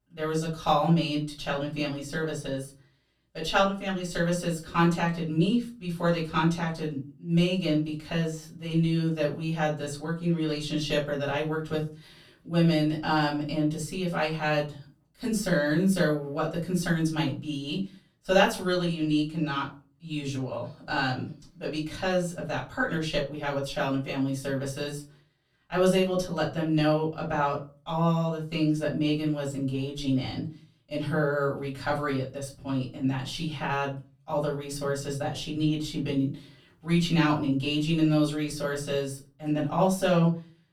there was a call made to child and family services but child and family services contacted me before they contacted Megan because they knew that we had this working relationship or that I worked with women um, and to see if I had concerns or what the concerns might be so that's really unique and not usual, um, but because of that partnership we have with Child and Family Services, I was able to let them know about all the things that Megan was engaging in, in her recovery at this point, and that she had all the resources that she needs, she'd been reaching out and engaging in those resources, and then also,